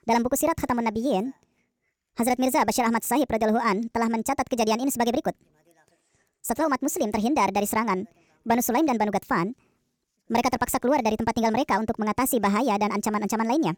Dalam buku Sirat Khatamun Nabiyyin, Hazrat Mirza Bashir Ahmad Sahib radhiyallahu RA telah mencatat kejadian ini sebagai berikut. Setelah umat muslim terhindar dari serangan Banu Sulaim dan Banu Gadfan, mereka terpaksa keluar dari tempat tinggal mereka untuk mengatasi bahaya dan ancaman-ancaman lainnya.